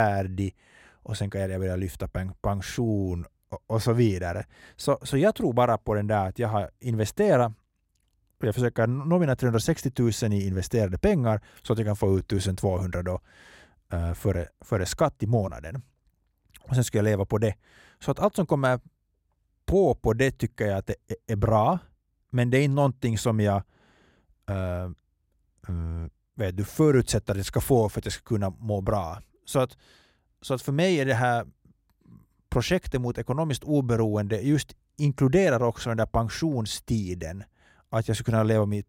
och sen kan jag väl lyfta pension och så vidare. Så jag tror bara på den där att jag har investerat jag försöker nå mina 360 000 i investerade pengar så att jag kan få ut 200 äh, före för skatt i månaden. Och Sen ska jag leva på det. Så att allt som kommer på, på det tycker jag att det är bra. Men det är inte någonting som jag äh, äh, förutsätter att jag ska få för att jag ska kunna må bra. Så, att, så att för mig är det här projektet mot ekonomiskt oberoende just inkluderar också den där pensionstiden att jag skulle kunna leva, mitt,